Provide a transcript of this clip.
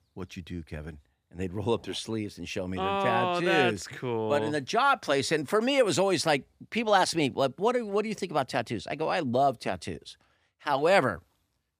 what you do, Kevin and they'd roll up their sleeves and show me their oh, tattoos that's cool but in the job place and for me it was always like people ask me what, are, what do you think about tattoos i go i love tattoos however